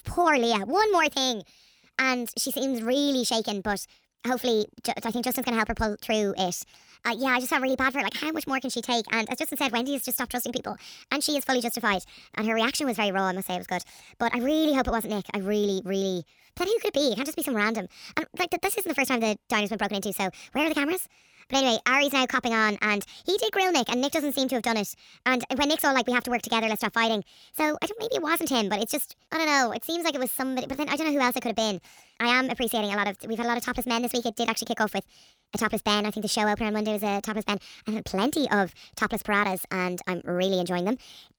poor leah one more thing and she seems really shaken but hopefully ju- i think justin's going to help her pull through it uh, yeah, I just felt really bad for her. Like, how much more can she take? And as Justin said, Wendy has just stopped trusting people. And she is fully justified. And her reaction was very raw. I must say it was good. But I really hope it wasn't Nick. I really, really. But Then who could it be? It can't just be some random. And like, th- this isn't the first time the diner's been broken into. So where are the cameras? But anyway, Ari's now copping on. And he did grill Nick, and Nick doesn't seem to have done it and when Nick's all like we have to work together let's stop fighting so i don't maybe it wasn't him but it's just i don't know it seems like it was somebody but then i don't know who else it could have been i am appreciating a lot of we've had a lot of topless men this week it did actually kick off with a topless ben i think the show opener on monday was a topless ben and plenty of topless paradas and i'm really enjoying them